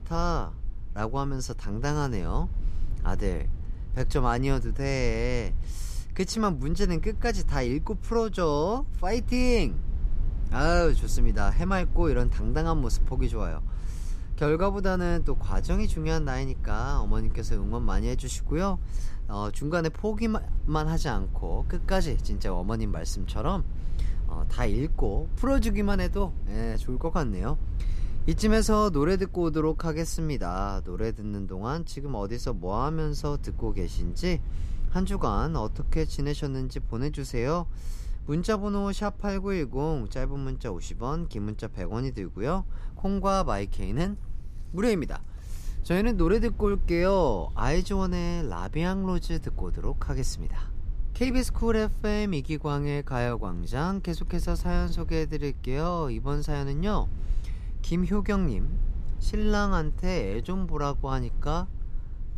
라고 하면서 당당하네요 아들 100점 아니어도 돼 그치만 문제는 끝까지 다 읽고 풀어줘 파이팅 아 좋습니다 해맑고 이런 당당한 모습 보기 좋아요 결과보다는 또 과정이 중요한 나이니까 어머님께서 응원 많이 해주시고요. 어, 중간에 포기만 하지 않고 끝까지 진짜 어머님 말씀처럼 어, 다 읽고 풀어주기만 해도 에, 좋을 것 같네요. 이쯤에서 노래 듣고 오도록 하겠습니다. 노래 듣는 동안 지금 어디서 뭐 하면서 듣고 계신지 한 주간 어떻게 지내셨는지 보내주세요. 문자번호 샵8910 짧은 문자 50원 긴 문자 100원이 들고요. 콩과 마이케이는 무료입니다. 저희는 노래 듣고 올게요. 아이즈원의 라비앙 로즈 듣고도록 오 하겠습니다. KBS 쿨 FM 이기광의 가요광장 계속해서 사연 소개해드릴게요. 이번 사연은요. 김효경님 신랑한테 애좀 보라고 하니까